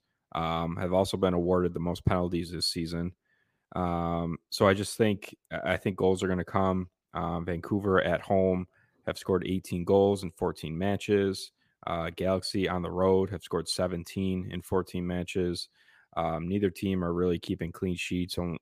Um, have also been awarded the most penalties this season. Um, so I just think I think goals are going to come. Uh, Vancouver at home have scored eighteen goals in fourteen matches. Uh, Galaxy on the road have scored seventeen in fourteen matches. Um, neither team are really keeping clean sheets. Only,